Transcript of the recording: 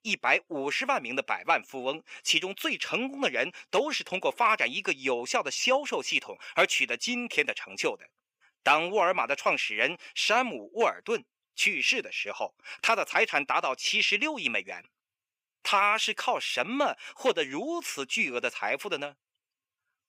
一百五十万名的百万富翁，其中最成功的人都是通过发展一个有效的销售系统而取得今天的成就的。当沃尔玛的创始人山姆·沃尔顿去世的时候，他的财产达到七十六亿美元。他是靠什么获得如此巨额的财富的呢